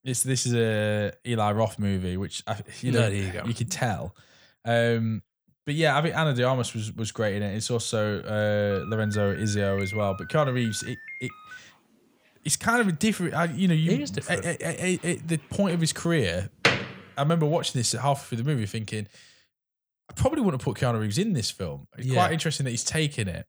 it's, this is a Eli Roth movie, which I, you know yeah, you could tell. Um, but yeah, I think Anna Diarmas was was great in it. It's also uh, Lorenzo Izzo as well. But Keanu Reeves, it, it it's kind of a different. Uh, you know, you it is at, at, at, at the point of his career. I remember watching this at half through the movie, thinking I probably want to put Keanu Reeves in this film. It's yeah. quite interesting that he's taken it